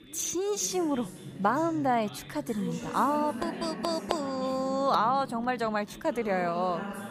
진심으로 마음 다해 축하드립니다. 아, 뿌뿌뿌뿌. 아, 정말정말 정말 축하드려요.